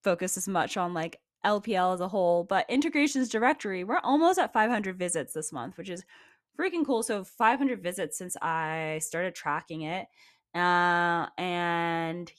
focused as much on like LPL as a whole, but integrations directory, we're almost at 500 visits this month, which is freaking cool. So, 500 visits since I started tracking it. Uh, and